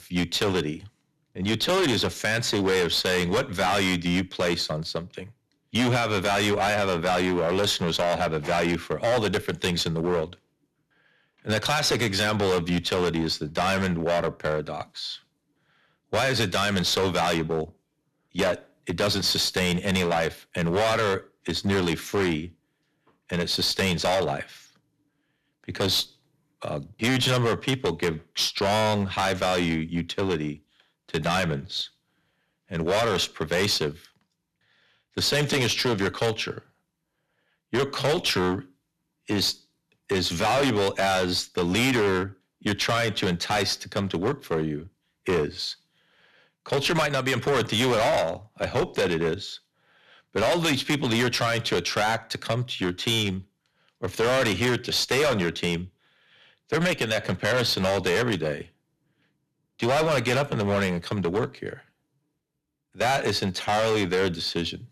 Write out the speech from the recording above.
utility. And utility is a fancy way of saying what value do you place on something? You have a value, I have a value, our listeners all have a value for all the different things in the world. And the classic example of utility is the diamond water paradox. Why is a diamond so valuable, yet it doesn't sustain any life? And water is nearly free and it sustains all life. Because a huge number of people give strong, high value utility to diamonds, and water is pervasive. The same thing is true of your culture. Your culture is as valuable as the leader you're trying to entice to come to work for you is. Culture might not be important to you at all. I hope that it is. But all of these people that you're trying to attract to come to your team, or if they're already here to stay on your team, they're making that comparison all day, every day. Do I want to get up in the morning and come to work here? That is entirely their decision.